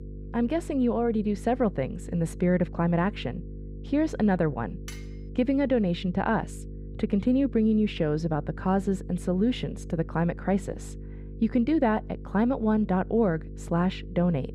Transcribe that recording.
i'm guessing you already do several things in the spirit of climate action here's another one giving a donation to us to continue bringing you shows about the causes and solutions to the climate crisis you can do that at climateone.org slash